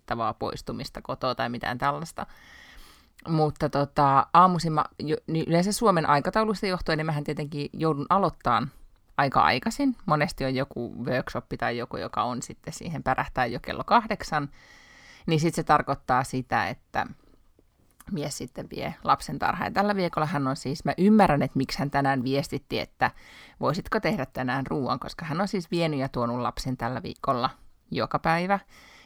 poistumista kotoa tai mitään tällaista. Mutta tota, aamuisin mä, yleensä Suomen aikataulusta johtuen, niin mähän tietenkin joudun aloittamaan aika aikaisin. Monesti on joku workshoppi tai joku, joka on sitten siihen pärähtää jo kello kahdeksan. Niin sitten se tarkoittaa sitä, että mies sitten vie lapsen tarhaan. Tällä viikolla hän on siis, mä ymmärrän, että miksi hän tänään viestitti, että voisitko tehdä tänään ruoan, koska hän on siis vienyt ja tuonut lapsen tällä viikolla joka päivä,